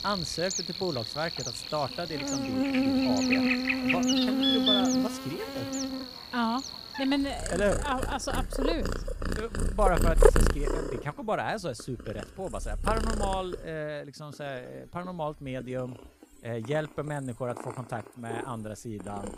ansökte till Bolagsverket att starta det liksom ditt, ditt AB. Va, kan det, du bara, vad skrev du? Ja, nej men, Eller? alltså absolut. Bara för att så skrev, det kanske bara är så här superrätt på. Bara såhär, paranormal, eh, liksom så paranormalt medium. Eh, hjälper människor att få kontakt med andra sidan.